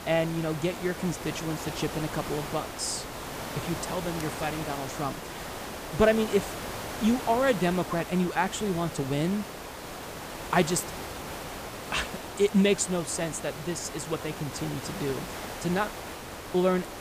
and, you know, get your constituents to chip in a couple of bucks if you tell them you're fighting Donald Trump. But I mean, if you are a Democrat and you actually want to win, I just. It makes no sense that this is what they continue to do, to not learn